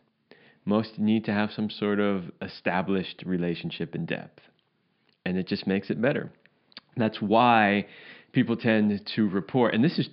most need to have some sort of established relationship in depth and it just makes it better that's why people tend to report and this is